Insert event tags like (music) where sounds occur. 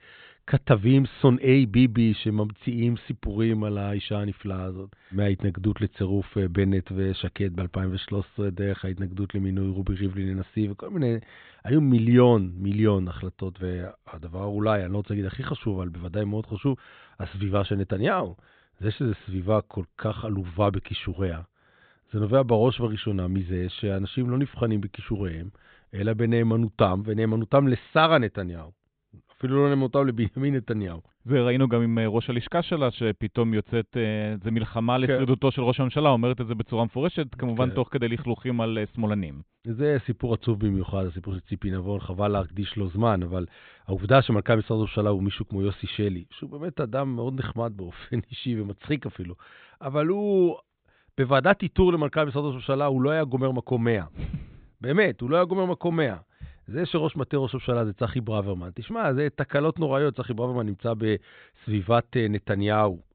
כתבים שונאי ביבי שממציאים סיפורים על האישה הנפלאה הזאת. מההתנגדות לצירוף בנט ושקד ב-2013, דרך ההתנגדות למינוי רובי ריבלין לנשיא, וכל מיני... היו מיליון, מיליון החלטות, והדבר אולי, אני לא רוצה להגיד הכי חשוב, אבל בוודאי מאוד חשוב, הסביבה של נתניהו. זה שזו סביבה כל כך עלובה בכישוריה. זה נובע בראש וראשונה מזה שאנשים לא נבחנים בכישוריהם, אלא בנאמנותם, ונאמנותם לשרה נתניהו. אפילו לא נאמנותם לבנימין נתניהו. זה ראינו גם עם ראש הלשכה שלה, שפתאום יוצאת, אה, זו מלחמה כן. לשרידותו של ראש הממשלה, אומרת את זה בצורה מפורשת, כמובן כן. תוך כדי לכלוכים על שמאלנים. זה סיפור עצוב במיוחד, הסיפור של ציפי נבון, חבל להקדיש לו לא זמן, אבל העובדה שמלכה במשרד הממשלה הוא מישהו כמו יוסי שלי, שהוא באמת אדם מאוד נחמד באופן אישי בוועדת איתור למנכ"ל משרד ראש הממשלה, הוא לא היה גומר מקום 100. (laughs) באמת, הוא לא היה גומר מקום 100. זה שראש מטה ראש הממשלה זה צחי ברוורמן. תשמע, זה תקלות נוראיות, צחי ברוורמן נמצא בסביבת uh, נתניהו